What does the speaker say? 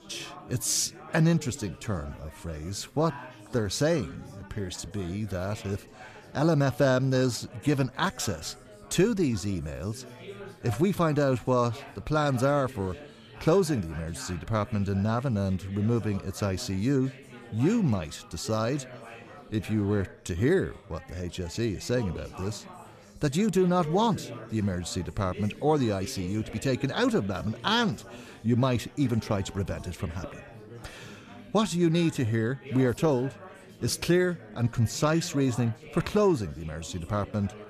It's an interesting turn of phrase. What they're saying it appears to be that if LMFM is given access to these emails, if we find out what the plans are for closing the emergency department in Navan and removing its ICU you might decide if you were to hear what the HSE is saying about this, that you do not want the emergency department or the ICU to be taken out of Navan and you might even try to prevent it from happening. What you need to hear, we are told is clear and concise reasoning for closing the emergency department